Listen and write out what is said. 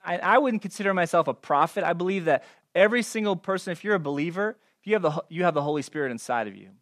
I, I wouldn't consider myself a prophet i believe that every single person if you're a believer if you, have the, you have the holy spirit inside of you